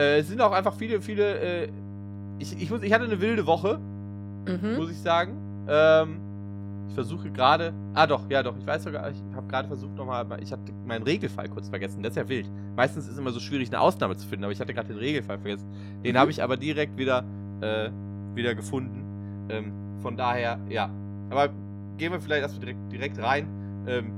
äh, es sind auch einfach viele viele. Äh, ich ich muss ich hatte eine wilde Woche, mhm. muss ich sagen. Ähm, ich versuche gerade Ah, doch, ja, doch. Ich weiß sogar, ich habe gerade versucht nochmal, ich hatte meinen Regelfall kurz vergessen. Das ist ja wild. Meistens ist es immer so schwierig, eine Ausnahme zu finden, aber ich hatte gerade den Regelfall vergessen. Den mhm. habe ich aber direkt wieder, äh, wieder gefunden. Ähm, von daher, ja. Aber gehen wir vielleicht erstmal direkt, direkt rein